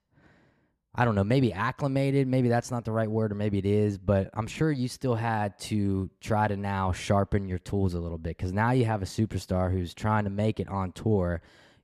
I don't know, maybe acclimated, maybe that's not the right word, or maybe it is, but I'm sure you still had to try to now sharpen your tools a little bit because now you have a superstar who's trying to make it on tour.